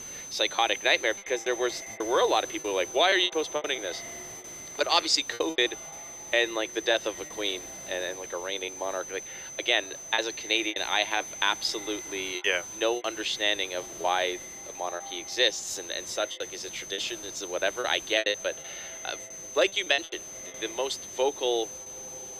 psychotic nightmare because there was there were a lot of people who were like why are you postponing this but mm-hmm. obviously covid and like the death of a queen and, and like a reigning monarch like again as a canadian i have absolutely yeah. no understanding of why a monarchy exists and and such like is it tradition it's whatever i get it but uh, like you mentioned the, the most vocal